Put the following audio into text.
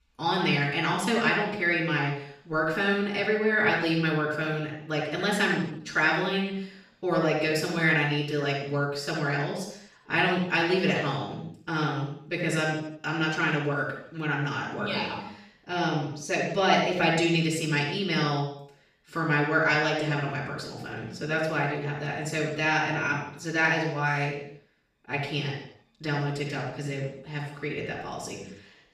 on there and also i don't carry my work phone everywhere i leave my work phone like unless i'm traveling or like go somewhere and i need to like work somewhere else i don't i leave it at home um because i'm I'm not trying to work when I'm not working. Yeah. Um, so but if I do need to see my email for my work, I like to have it on my personal phone. So that's why I do have that. And so that and i so that is why I can't download TikTok because they have created that policy.